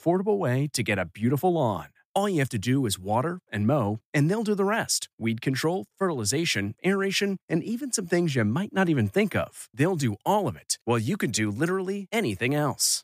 way to get a beautiful lawn. All you have to do is water and mow, and they'll do the rest: weed control, fertilization, aeration, and even some things you might not even think of. They'll do all of it, while well, you can do literally anything else.